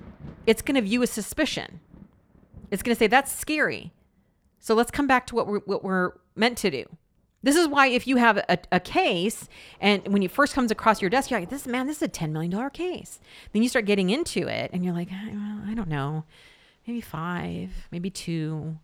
it's gonna view as suspicion. It's gonna say, that's scary. So let's come back to what we're what we're meant to do. This is why if you have a, a case and when it first comes across your desk, you're like, this man, this is a $10 million case. Then you start getting into it and you're like, I don't know, maybe five, maybe two.